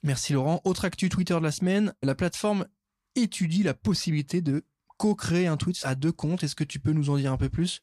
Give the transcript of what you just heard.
Merci Laurent. Autre actu Twitter de la semaine. La plateforme étudie la possibilité de co-créer un tweet à deux comptes. Est-ce que tu peux nous en dire un peu plus?